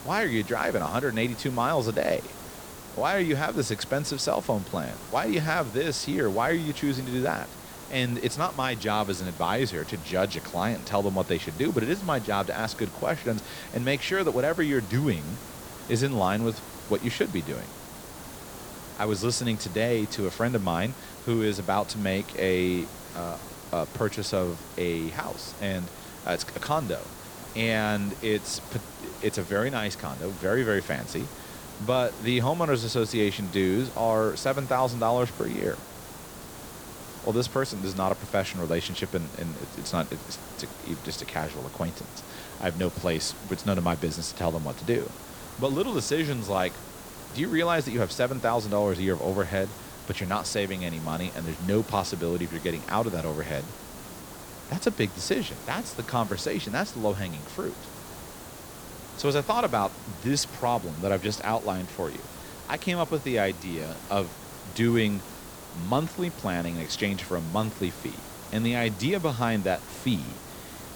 Why are you driving 182 miles a day? Why do you have this expensive cell phone plan? Why do you have this here? Why are you choosing to do that? And it's not my job as an advisor to judge a client, and tell them what they should do, but it is my job to ask good questions and make sure that whatever you're doing is in line with what you should be doing. I was listening today to a friend of mine who is about to make a uh, a purchase of a house, and uh, it's a condo, and it's it's a very nice condo, very very fancy. But the homeowners association dues are $7,000 per year. Well, this person is not a professional relationship and, and it's not it's a, it's just a casual acquaintance. I have no place, it's none of my business to tell them what to do. But little decisions like do you realize that you have $7,000 a year of overhead, but you're not saving any money and there's no possibility of you getting out of that overhead? That's a big decision. That's the conversation, that's the low hanging fruit. So, as I thought about this problem that I've just outlined for you, I came up with the idea of doing monthly planning in exchange for a monthly fee. And the idea behind that fee